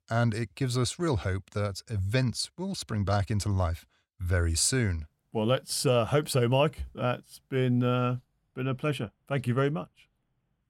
and it gives us real hope that events will spring back into life very soon. Well, let's uh, hope so, Mike. That's been uh, been a pleasure. Thank you very much.